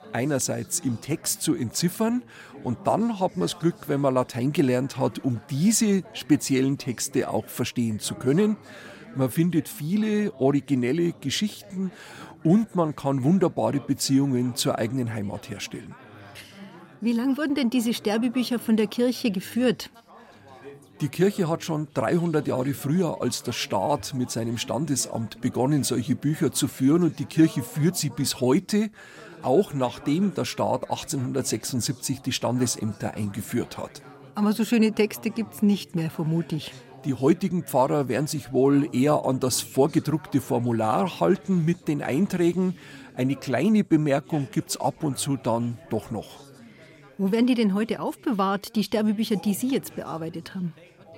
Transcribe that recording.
einerseits im Text zu entziffern und dann hat man das Glück, wenn man Latein gelernt hat, um diese speziellen Texte auch verstehen zu können. Man findet viele originelle Geschichten und man kann wunderbare Beziehungen zur eigenen Heimat herstellen. Wie lange wurden denn diese Sterbebücher von der Kirche geführt? Die Kirche hat schon 300 Jahre früher als der Staat mit seinem Standesamt begonnen, solche Bücher zu führen und die Kirche führt sie bis heute, auch nachdem der Staat 1876 die Standesämter eingeführt hat. Aber so schöne Texte gibt es nicht mehr, vermutlich. Die heutigen Pfarrer werden sich wohl eher an das vorgedruckte Formular halten mit den Einträgen. Eine kleine Bemerkung gibt es ab und zu dann doch noch. Wo werden die denn heute aufbewahrt, die Sterbebücher, die Sie jetzt bearbeitet haben?